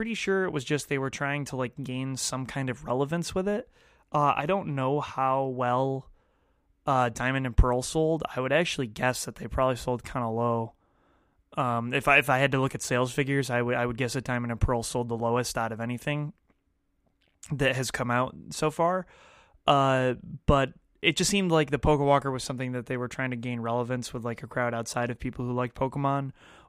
sure it was just they were trying to like gain some kind of relevance with it. Uh, I don't know how well uh, Diamond and Pearl sold. I would actually guess that they probably sold kind of low. Um, if I if I had to look at sales figures, I would I would guess that Diamond and Pearl sold the lowest out of anything that has come out so far. Uh, but. It just seemed like the Walker was something that they were trying to gain relevance with, like a crowd outside of people who like Pokemon,